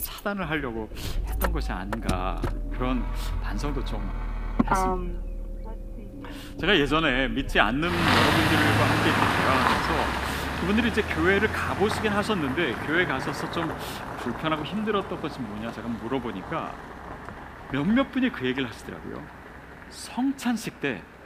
차단을 하려고 했던 것이 아닌가, 그런 반성도 좀 했습니다. 제가 예전에 믿지 않는 여러분들과 함께 이렇게 대화하면서 그분들이 이제 교회를 가보시긴 하셨는데 교회 가서서 좀 불편하고 힘들었던 것이 뭐냐 제가 물어보니까 몇몇 분이 그 얘기를 하시더라고요. 성찬식 때